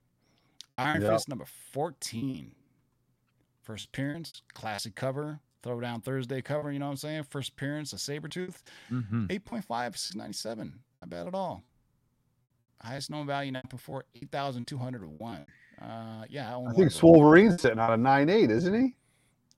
Iron yep. Fist number 14. First appearance, classic cover. Throw down Thursday cover, you know what I'm saying? First appearance of Sabretooth. Mm-hmm. 8.5, 697. Not bad at all. Highest known value, not before, 8, Uh, 8,201. Yeah, I, I want think Swolverine's sitting out a nine isn't he?